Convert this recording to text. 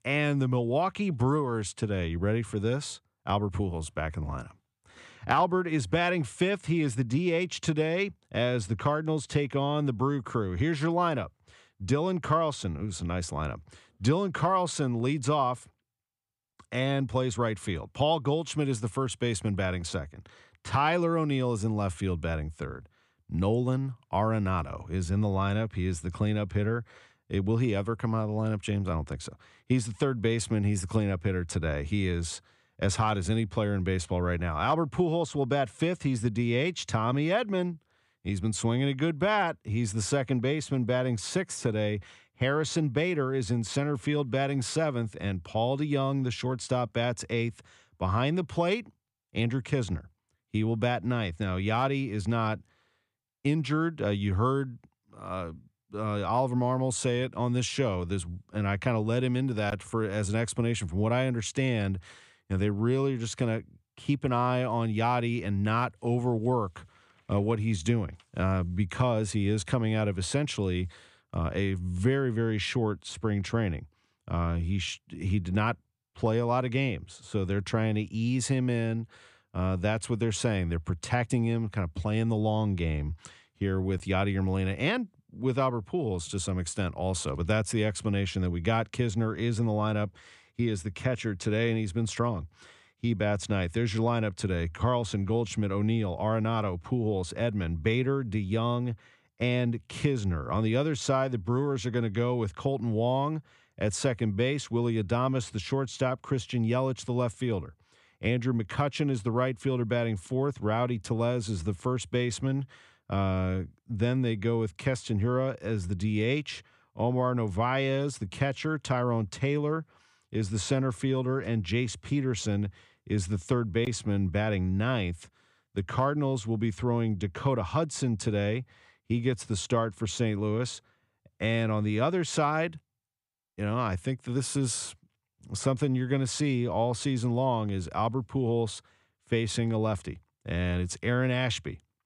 and the Milwaukee Brewers today. You ready for this? Albert Pujols back in the lineup. Albert is batting 5th. He is the DH today as the Cardinals take on the Brew Crew. Here's your lineup. Dylan Carlson, who's a nice lineup. Dylan Carlson leads off and plays right field. Paul Goldschmidt is the first baseman batting 2nd. Tyler O'Neill is in left field batting 3rd. Nolan Arenado is in the lineup. He is the cleanup hitter. Will he ever come out of the lineup, James? I don't think so. He's the third baseman. He's the cleanup hitter today. He is as hot as any player in baseball right now. Albert Pujols will bat fifth. He's the DH. Tommy Edmond, he's been swinging a good bat. He's the second baseman batting sixth today. Harrison Bader is in center field batting seventh. And Paul DeYoung, the shortstop, bats eighth. Behind the plate, Andrew Kisner. He will bat ninth. Now, Yachty is not injured. Uh, you heard. Uh, uh, Oliver Marmol say it on this show. This and I kind of led him into that for as an explanation. From what I understand, you know, they really are just going to keep an eye on Yadi and not overwork uh, what he's doing uh, because he is coming out of essentially uh, a very very short spring training. Uh, he sh- he did not play a lot of games, so they're trying to ease him in. Uh, that's what they're saying. They're protecting him, kind of playing the long game here with Yadi or Molina and. With Albert Pujols to some extent, also. But that's the explanation that we got. Kisner is in the lineup. He is the catcher today, and he's been strong. He bats ninth. There's your lineup today Carlson, Goldschmidt, O'Neill, Arenado, Pujols, Edmund, Bader, DeYoung, and Kisner. On the other side, the Brewers are going to go with Colton Wong at second base, Willie Adamas, the shortstop, Christian Yelich, the left fielder, Andrew McCutcheon is the right fielder batting fourth, Rowdy Telez is the first baseman. Uh, then they go with Keston Hura as the DH, Omar Novaez, the catcher, Tyrone Taylor is the center fielder, and Jace Peterson is the third baseman batting ninth. The Cardinals will be throwing Dakota Hudson today. He gets the start for St. Louis. And on the other side, you know, I think that this is something you're going to see all season long is Albert Pujols facing a lefty, and it's Aaron Ashby.